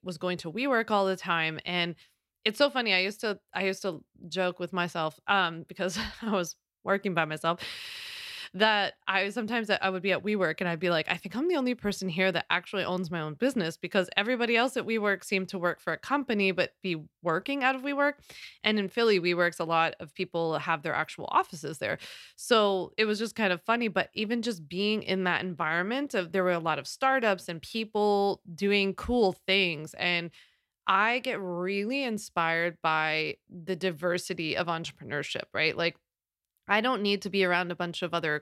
was going to we work all the time and it's so funny i used to i used to joke with myself um because i was working by myself, that I sometimes I would be at WeWork and I'd be like, I think I'm the only person here that actually owns my own business because everybody else at WeWork seemed to work for a company, but be working out of WeWork. And in Philly, WeWorks, a lot of people have their actual offices there. So it was just kind of funny, but even just being in that environment of there were a lot of startups and people doing cool things. And I get really inspired by the diversity of entrepreneurship, right? Like, I don't need to be around a bunch of other